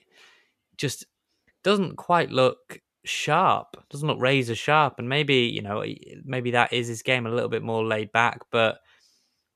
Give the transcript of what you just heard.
just doesn't quite look sharp, doesn't look razor sharp. And maybe, you know, maybe that is his game a little bit more laid back, but